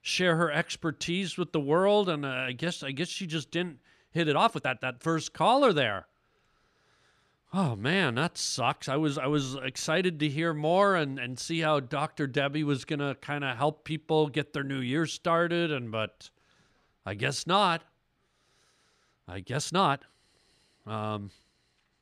Share her expertise with the world, and I guess I guess she just didn't hit it off with that, that first caller there. Oh man, that sucks. I was I was excited to hear more and, and see how doctor Debbie was gonna kinda help people get their new year started and but I guess not. I guess not. Um